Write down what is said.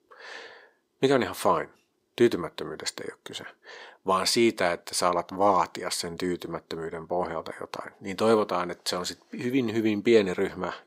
mikä on ihan fine. Tyytymättömyydestä ei ole kyse vaan siitä, että sä alat vaatia sen tyytymättömyyden pohjalta jotain. Niin toivotaan, että se on sitten hyvin, hyvin pieni ryhmä,